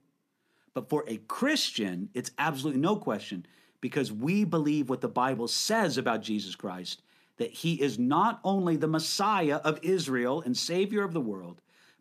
but for a Christian, it's absolutely no question because we believe what the Bible says about Jesus Christ that he is not only the Messiah of Israel and Savior of the world,